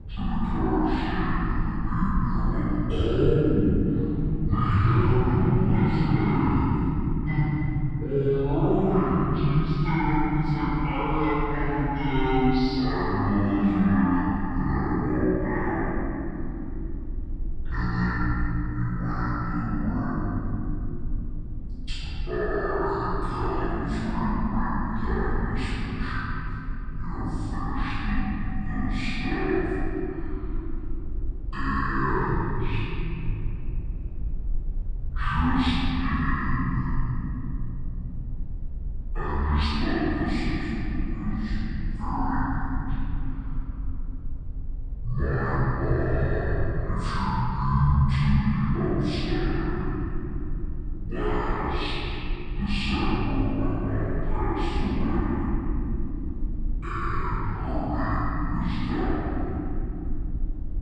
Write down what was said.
to the car seat and the baby and i'm like oh we have an elizabeth all right then he stood up he's like i have one of those i have an elizabeth and i walked out and then we went into the room uh, and then callie was right right behind us when she you know finished the the stuff and just in i just thought this was was very neat my mom, if you're new to the upside, last December my mom passed away and her name is Donna.